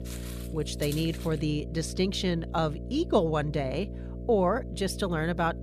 which they need for the distinction of Eagle one day, or just to learn about